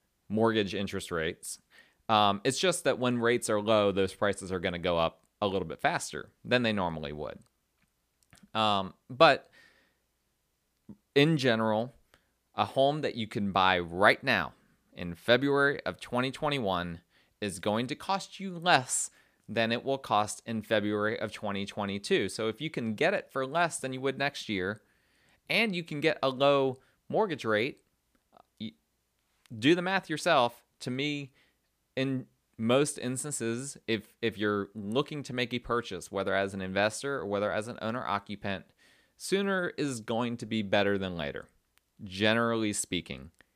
mortgage interest rates. Um, it's just that when rates are low, those prices are going to go up a little bit faster than they normally would. Um, but in general, a home that you can buy right now in february of 2021 is going to cost you less than it will cost in february of 2022 so if you can get it for less than you would next year and you can get a low mortgage rate do the math yourself to me in most instances if, if you're looking to make a purchase whether as an investor or whether as an owner occupant sooner is going to be better than later generally speaking